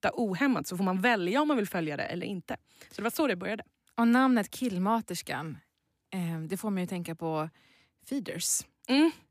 ohämmat. Så får man välja om man vill följa det eller inte. Så det var så det började. Och namnet Killmaterskan, det får man ju tänka på feeders. Mm.